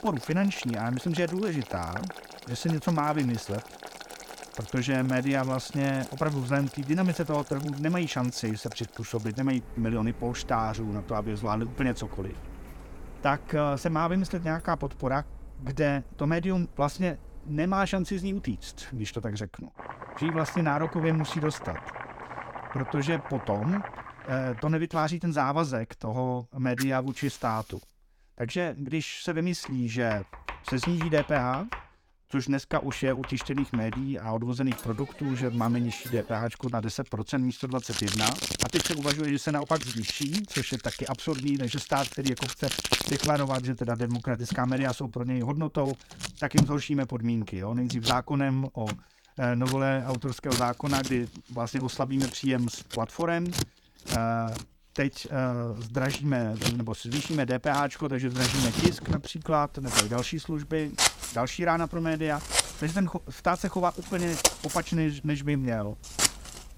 finanční, a já myslím, že je důležitá, že se něco má vymyslet, protože média vlastně opravdu vzhledem k té dynamice toho trhu nemají šanci se přizpůsobit, nemají miliony polštářů na to, aby zvládli úplně cokoliv, tak se má vymyslet nějaká podpora, kde to médium vlastně nemá šanci z ní utíct, když to tak řeknu. Že ji vlastně nárokově musí dostat. Protože potom to nevytváří ten závazek toho média vůči státu. Takže když se vymyslí, že se zníží DPH, což dneska už je u tištěných médií a odvozených produktů, že máme nižší DPH na 10% místo 21, a teď se uvažuje, že se naopak zvýší, což je taky absurdní, takže stát, který jako chce deklarovat, že teda demokratická média jsou pro něj hodnotou, tak jim zhoršíme podmínky. Jo? Nejdřív zákonem o novole autorského zákona, kdy vlastně oslabíme příjem s platformem. Teď zdražíme, nebo zvýšíme DPH, takže zdražíme tisk například, nebo i další služby, další rána pro média. Takže ten stát se chová úplně opačně, než by měl.